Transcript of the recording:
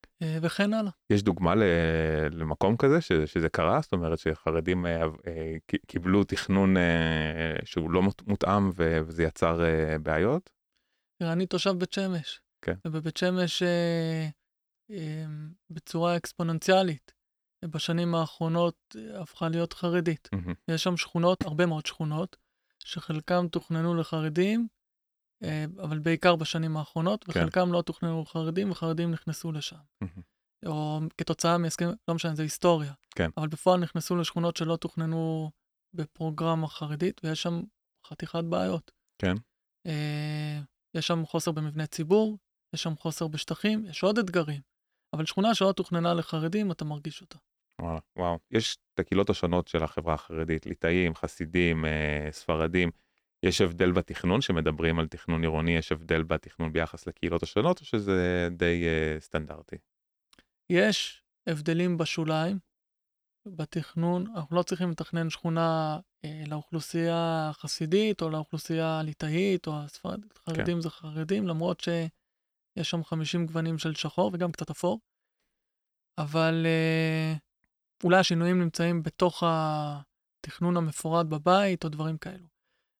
וכן הלאה. יש דוגמה למקום כזה שזה קרה? זאת אומרת שחרדים קיבלו תכנון שהוא לא מותאם וזה יצר בעיות? אני תושב בית שמש. כן. ובבית שמש בצורה אקספוננציאלית. בשנים האחרונות הפכה להיות חרדית. Mm-hmm. יש שם שכונות, הרבה מאוד שכונות, שחלקם תוכננו לחרדים, אבל בעיקר בשנים האחרונות, כן. וחלקם לא תוכננו לחרדים, וחרדים נכנסו לשם. Mm-hmm. או כתוצאה מהסכם, לא משנה, זה היסטוריה. כן. אבל בפועל נכנסו לשכונות שלא תוכננו בפרוגרמה חרדית, ויש שם חתיכת בעיות. כן. אה, יש שם חוסר במבנה ציבור, יש שם חוסר בשטחים, יש עוד אתגרים. אבל שכונה שעוד תוכננה לחרדים, אתה מרגיש אותה. וואו, וואו, יש את הקהילות השונות של החברה החרדית, ליטאים, חסידים, אה, ספרדים. יש הבדל בתכנון? שמדברים על תכנון עירוני, יש הבדל בתכנון ביחס לקהילות השונות, או שזה די אה, סטנדרטי? יש הבדלים בשוליים, בתכנון, אנחנו לא צריכים לתכנן שכונה אה, לאוכלוסייה החסידית, או לאוכלוסייה הליטאית, או הספרדית. כן. חרדים זה חרדים, למרות ש... יש שם 50 גוונים של שחור וגם קצת אפור, אבל אה, אולי השינויים נמצאים בתוך התכנון המפורט בבית או דברים כאלו.